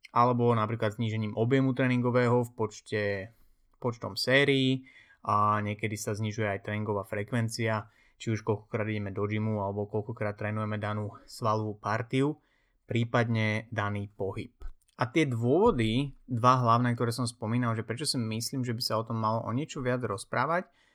alebo napríklad znížením objemu tréningového v počte počtom sérií, a niekedy sa znižuje aj tréningová frekvencia, či už koľkokrát ideme do džimu alebo koľkokrát trénujeme danú svalovú partiu, prípadne daný pohyb. A tie dôvody, dva hlavné, ktoré som spomínal, že prečo si myslím, že by sa o tom malo o niečo viac rozprávať,